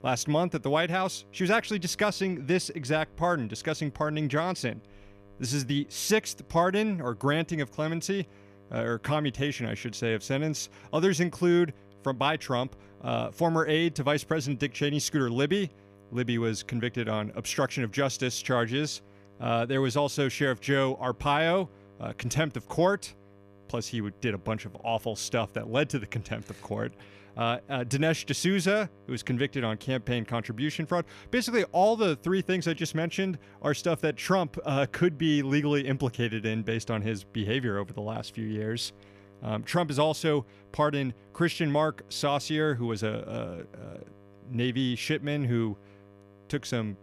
last month at the white house. she was actually discussing this exact pardon, discussing pardoning johnson. this is the sixth pardon or granting of clemency. Uh, or commutation i should say of sentence others include from by trump uh, former aide to vice president dick cheney scooter libby libby was convicted on obstruction of justice charges uh, there was also sheriff joe arpaio uh, contempt of court Plus, he did a bunch of awful stuff that led to the contempt of court. Uh, uh, Dinesh D'Souza, who was convicted on campaign contribution fraud. Basically, all the three things I just mentioned are stuff that Trump uh, could be legally implicated in based on his behavior over the last few years. Um, Trump is also pardoned Christian Mark Saucier, who was a, a, a Navy shipman who took some